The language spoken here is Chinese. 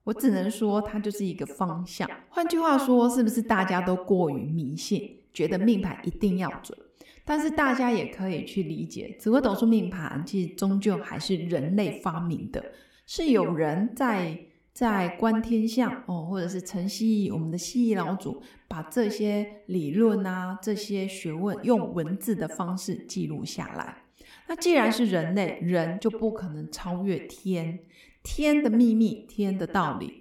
我只能说，它就是一个方向。换句话说，是不是大家都过于迷信，觉得命盘一定要准？但是大家也可以去理解，只会抖出命盘，其实终究还是人类发明的，是有人在。在观天象哦，或者是承袭我们的蜥蜴老祖，把这些理论啊、这些学问用文字的方式记录下来。那既然是人类，人就不可能超越天。天的秘密、天的道理